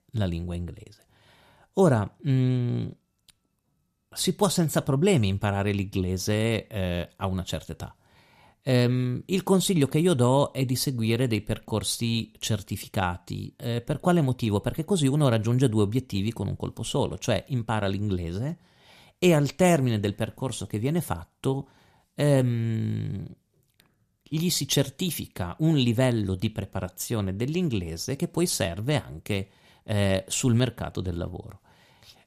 la lingua inglese. Ora, mh, si può senza problemi imparare l'inglese eh, a una certa età. Ehm, il consiglio che io do è di seguire dei percorsi certificati: eh, per quale motivo? Perché così uno raggiunge due obiettivi con un colpo solo, cioè impara l'inglese. E al termine del percorso che viene fatto, ehm, gli si certifica un livello di preparazione dell'inglese che poi serve anche eh, sul mercato del lavoro.